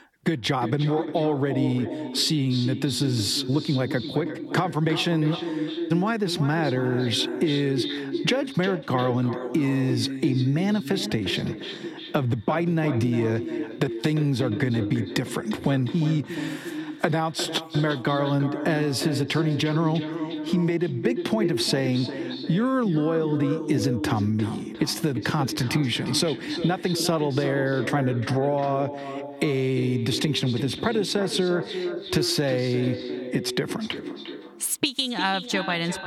Good job. And we're already seeing that this is looking like a quick confirmation. And why this matters is Judge Merrick Garland is a manifestation of the Biden idea that things are going to be different. When he announced Merrick Garland as his attorney general, he made a big point of saying, Your loyalty isn't to me, it's to the Constitution. So nothing subtle there, trying to draw. A distinction with his predecessor to say it's different. Speaking of Joe Biden's